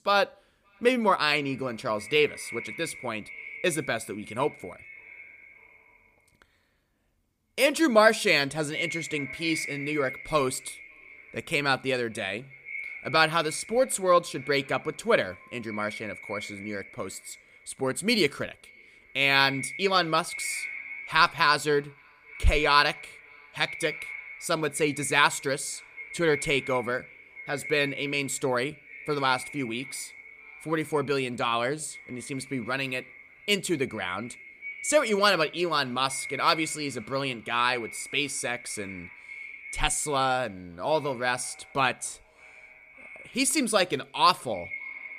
but maybe more Iron Eagle and Charles Davis, which at this point is the best that we can hope for. Andrew Marchand has an interesting piece in New York Post that came out the other day about how the sports world should break up with Twitter. Andrew Marchand, of course, is New York Post's sports media critic, and Elon Musk's. Haphazard, chaotic, hectic, some would say disastrous Twitter takeover has been a main story for the last few weeks. $44 billion, and he seems to be running it into the ground. Say what you want about Elon Musk, and obviously he's a brilliant guy with SpaceX and Tesla and all the rest, but he seems like an awful,